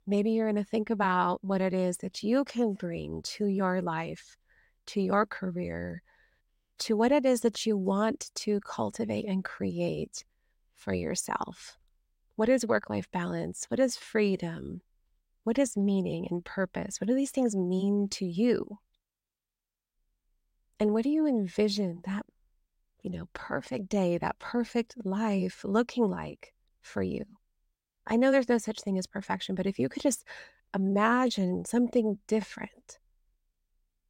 Maybe you're going to think about what it is that you can bring to your life, to your career, to what it is that you want to cultivate and create for yourself. What is work life balance? What is freedom? what is meaning and purpose what do these things mean to you and what do you envision that you know perfect day that perfect life looking like for you i know there's no such thing as perfection but if you could just imagine something different